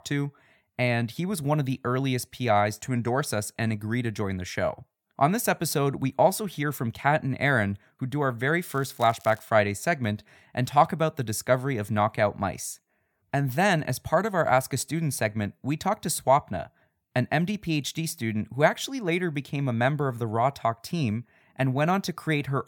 to, and he was one of the earliest PIs to endorse us and agree to join the show. On this episode we also hear from Kat and Aaron who do our very first flashback Friday segment and talk about the discovery of knockout mice. And then as part of our Ask a Student segment, we talked to Swapna, an MD PhD student who actually later became a member of the Raw Talk team and went on to create her